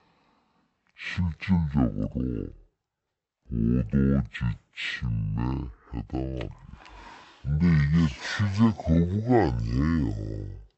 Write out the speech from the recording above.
실질적으로 보도 지침에 해당합니다. 근데 이게 취재 거부가 아니에요. 어...